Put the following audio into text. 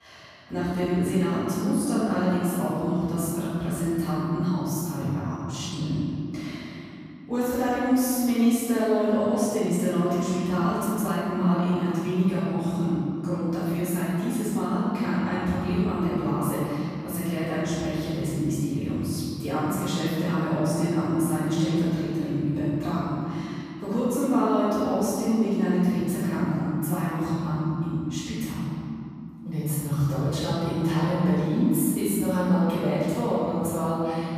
Nach dem Senat muss dann allerdings auch noch das Repräsentantenhaus darüber abstimmen. US-Verteidigungsminister Lloyd Austin ist erneut im Spital, zum zweiten Mal innerhalb weniger Wochen. Grund dafür sei dieses Mal ein Problem an der Blase, das erklärte ein Sprecher des Ministeriums. Die Amtsgeschäfte habe Austin an seine Stellvertreterin übertragen. Vor kurzem war Lloyd Austin wegen einer Krebserkrankung zwei Wochen lang im Spital. Und jetzt nach Deutschland. In Teilen Berlins ist noch einmal gewählt worden. Und zwar,